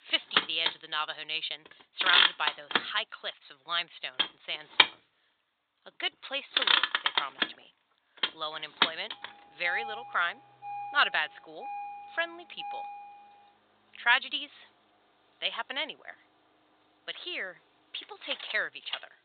fifty the edge of the navajo nation surrounded by those high cliffs of limestone and sandstone a good place to live they promised me low unemployment very little crime. Not a bad school, friendly people. Tragedies, they happen anywhere. But here, people take care of each other